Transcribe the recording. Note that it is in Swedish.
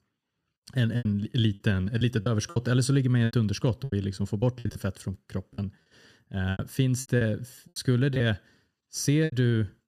en, en liten, ett litet överskott. Eller så ligger man i ett underskott och vill liksom få bort lite fett från kroppen. Finns det, skulle det, ser du.